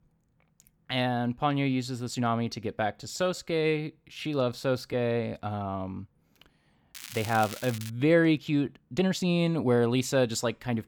and Ponyo uses the tsunami to get back to Sosuke. She loves Sosuke. Um, they have a very cute dinner scene where Lisa just, like, kind of